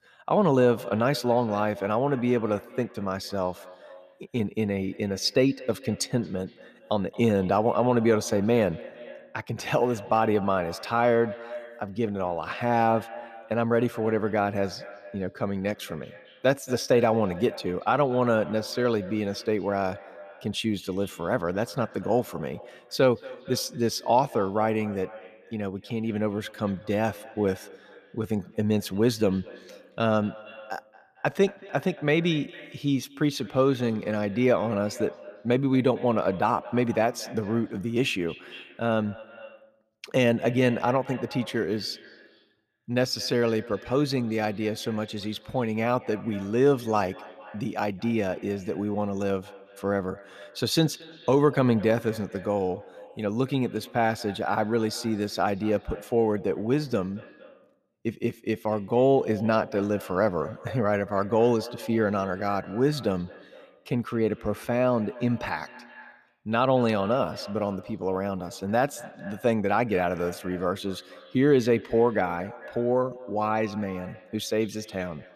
i want to live a nice long life and i want to be able to think to myself in in a in a state of contentment on the end i want i want to be able to say man i can tell this body of mine is tired i've given it all i have and i'm ready for whatever god has you know coming next for me that's the state i want to get to i don't want to necessarily be in a state where i can choose to live forever that's not the goal for me so this this author writing that you know we can't even overcome death with with in, immense wisdom um I, I think i think maybe He's presupposing an idea on us that maybe we don't want to adopt. Maybe that's the root of the issue. Um, and again, I don't think the teacher is necessarily proposing the idea so much as he's pointing out that we live like the idea is that we want to live forever. So, since overcoming death isn't the goal, you know, looking at this passage, I really see this idea put forward that wisdom. If if if our goal is not to live forever, right? If our goal is to fear and honor God, wisdom can create a profound impact, not only on us, but on the people around us. And that's the thing that I get out of those three verses. Here is a poor guy, poor, wise man who saves his town.